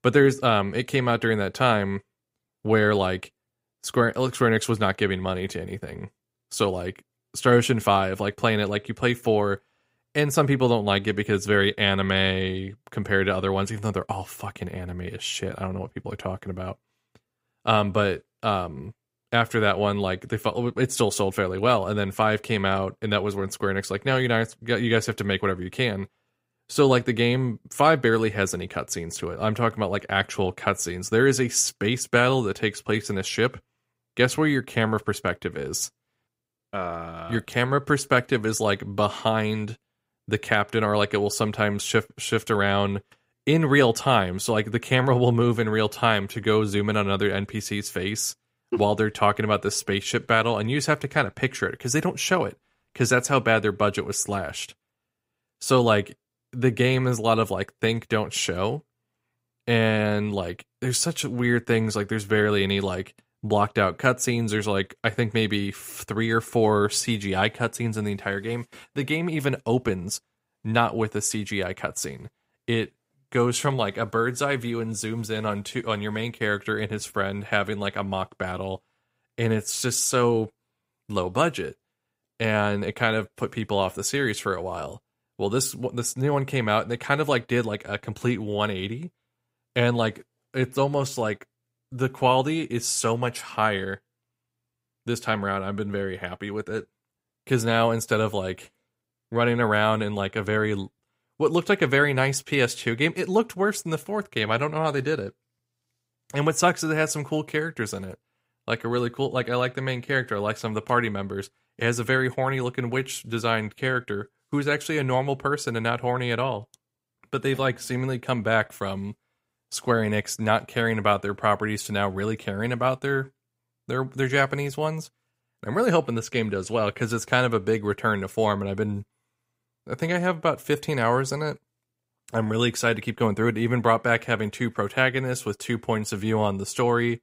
But there's um, it came out during that time where like Square-, Square Enix was not giving money to anything, so like Star Ocean 5, like playing it like you play four and some people don't like it because it's very anime compared to other ones even though they're all fucking anime as shit i don't know what people are talking about um but um after that one like they felt it still sold fairly well and then five came out and that was when square enix like no you guys have to make whatever you can so like the game five barely has any cutscenes to it i'm talking about like actual cutscenes there is a space battle that takes place in a ship guess where your camera perspective is uh your camera perspective is like behind the captain are like it will sometimes shift shift around in real time so like the camera will move in real time to go zoom in on another npc's face while they're talking about the spaceship battle and you just have to kind of picture it because they don't show it because that's how bad their budget was slashed so like the game is a lot of like think don't show and like there's such weird things like there's barely any like blocked out cutscenes there's like i think maybe 3 or 4 cgi cutscenes in the entire game the game even opens not with a cgi cutscene it goes from like a bird's eye view and zooms in on to on your main character and his friend having like a mock battle and it's just so low budget and it kind of put people off the series for a while well this this new one came out and they kind of like did like a complete 180 and like it's almost like the quality is so much higher this time around. I've been very happy with it because now instead of like running around in like a very what looked like a very nice PS2 game, it looked worse than the fourth game. I don't know how they did it. And what sucks is it has some cool characters in it, like a really cool like I like the main character. I like some of the party members. It has a very horny looking witch designed character who's actually a normal person and not horny at all. But they've like seemingly come back from squaring x not caring about their properties to now really caring about their their, their japanese ones i'm really hoping this game does well because it's kind of a big return to form and i've been i think i have about 15 hours in it i'm really excited to keep going through it, it even brought back having two protagonists with two points of view on the story